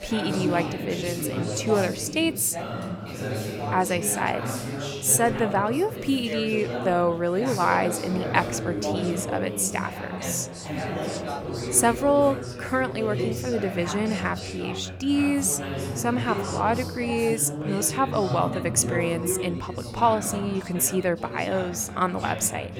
PED like divisions in two other states, as I said, said the value of PED, though, really lies in the expertise of its staffers. Several currently working for the division have PhDs. Some have law degrees, most have a wealth of experience in public policy. You can see their bios on the website.